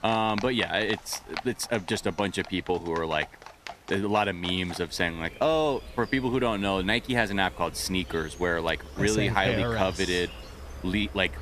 Um, but yeah, it's it's a, just a bunch of people who are like a lot of memes of saying like, oh, for people who don't know, Nike has an app called Sneakers where like really highly coveted. Like,